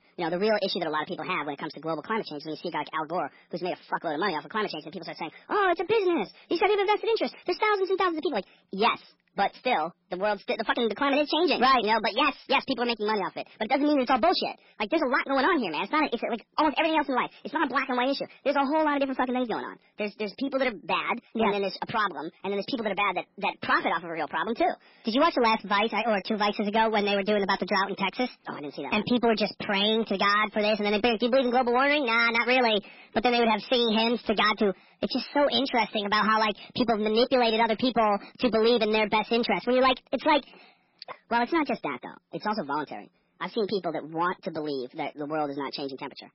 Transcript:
You know, the real issue that a lot of people have when it comes to global climate change is when you see a guy like Al Gore. Who's made a fuckload of money off of climate change? And people start saying, oh, it's a business. These guys, they have a vested interest. There's thousands and thousands of people. Like, yes, but still, the world's, st- the fucking, the climate is changing. Right. You know, but yes, yes, people are making money off it. But it doesn't mean that it's all bullshit. Like, there's a lot going on here, man. It's not, a, it's a, like almost everything else in life. It's not a black and white issue. There's a whole lot of different fucking things going on. There's there's people that are bad, and yes. then there's a problem, and then there's people that are bad that that profit off of a real problem too. Did you watch the last Vice or two Vices ago when they were doing about the drought in Texas? Oh, I didn't see that. And one. people were just praying to God for this, and then they bring. Like, Do you believe in global warming? Nah, not really. But then they would have singing hymns to God to. It's just so interesting about how like people have manipulated other people to believe in their best interests. When you're like it's like Well, it's not just that though. It's also voluntary. I've seen people that want to believe that the world is not changing temperature.